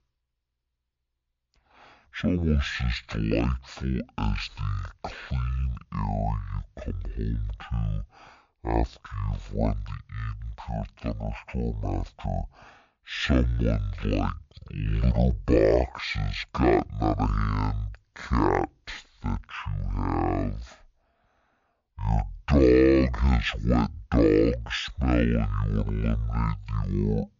It's almost as delightful as the clean air you come home to after you've run the Eden Pure thunderstorm. After someone's like litter box has gotten out of hand, cat that you have, your dog has wet dog smell, and you want to eliminate the